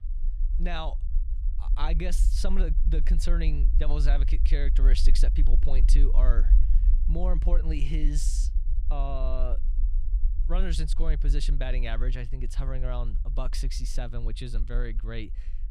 Now, I guess some of the, the concerning devil's advocate characteristics that people point to are, more importantly, his uh, runners in scoring position batting average. I think it's hovering around a buck sixty-seven, which isn't very great.